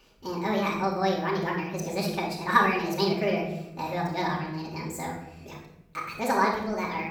And oh, yeah, old boy Rodney Garner, his yep. position coach at Auburn and his main recruiter uh, who helped him go to Auburn, landed him. So, yeah, I, there's a lot of people that are.